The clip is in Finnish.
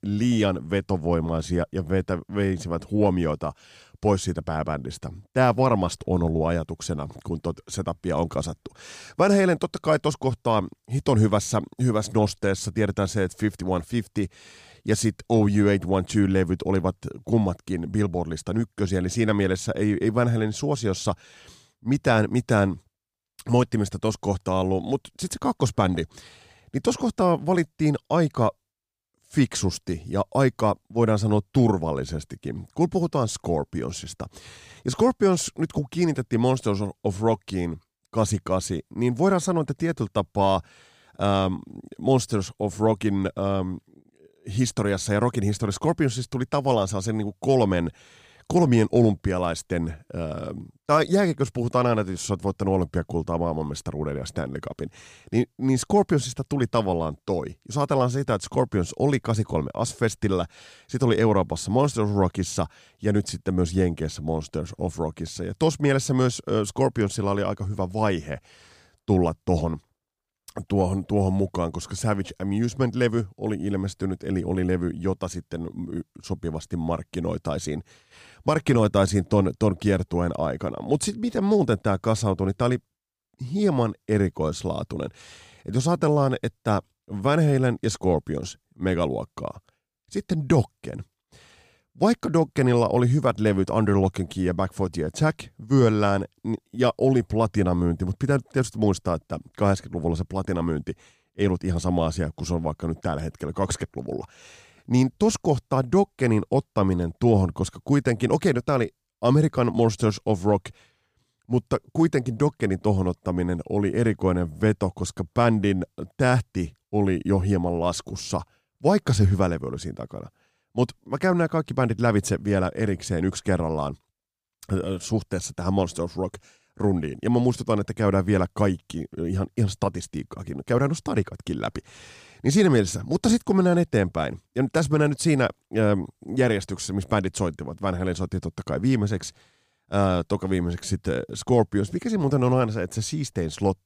liian vetovoimaisia ja veisivät huomiota pois siitä pääbändistä. Tämä varmasti on ollut ajatuksena, kun se on kasattu. Vähän totta kai tuossa kohtaa hiton hyvässä, hyvässä nosteessa. Tiedetään se, että 5150 ja sitten OU812 levyt olivat kummatkin Billboard-listan ykkösiä, eli siinä mielessä ei, ei vähän suosiossa mitään, mitään moittimista toskohtaa ollut, mutta sitten se kakkospändi, niin toskohtaa valittiin aika fiksusti ja aika, voidaan sanoa, turvallisestikin. Kun puhutaan Scorpionsista. Ja Scorpions, nyt kun kiinnitettiin Monsters of Rockin 88, niin voidaan sanoa, että tietyllä tapaa äm, Monsters of Rockin äm, historiassa ja Rockin historiassa Scorpionsista tuli tavallaan saa sen niin kolmen Kolmien olympialaisten, tai jälkeen, jos puhutaan aina, että jos olet voittanut olympiakultaa maailmanmestaruuden ja Stanley Cupin, niin, niin Scorpionsista tuli tavallaan toi. Jos ajatellaan sitä, että Scorpions oli 83 asfestilla, sitten oli Euroopassa Monsters of Rockissa ja nyt sitten myös Jenkeissä Monsters of Rockissa. Ja tuossa mielessä myös Scorpionsilla oli aika hyvä vaihe tulla tuohon. Tuohon, tuohon, mukaan, koska Savage Amusement-levy oli ilmestynyt, eli oli levy, jota sitten sopivasti markkinoitaisiin, markkinoitaisiin ton, ton kiertueen aikana. Mutta sitten miten muuten tämä kasautui, niin tämä oli hieman erikoislaatuinen. Että jos ajatellaan, että Van Halen ja Scorpions megaluokkaa, sitten Dokken, vaikka Dokkenilla oli hyvät levyt Under Lock and Key ja Back for the Attack, vyöllään ja oli platinamyynti, mutta pitää tietysti muistaa, että 80-luvulla se platinamyynti ei ollut ihan sama asia kuin se on vaikka nyt tällä hetkellä 20-luvulla. Niin tos kohtaa Dokkenin ottaminen tuohon, koska kuitenkin, okei nyt no tää oli American Monsters of Rock, mutta kuitenkin Dokkenin tuohon ottaminen oli erikoinen veto, koska bändin tähti oli jo hieman laskussa, vaikka se hyvä levy oli siinä takana. Mutta mä käyn nämä kaikki bändit lävitse vielä erikseen yksi kerrallaan äh, suhteessa tähän Monsters Rock rundiin. Ja mä muistutan, että käydään vielä kaikki, äh, ihan, ihan statistiikkaakin, käydään no statikatkin läpi. Niin siinä mielessä, mutta sitten kun mennään eteenpäin, ja nyt tässä mennään nyt siinä äh, järjestyksessä, missä bändit soittivat. Van Halen soitti totta kai viimeiseksi, äh, toka viimeiseksi sitten äh, Scorpions. Mikä muuten on aina se, että se siistein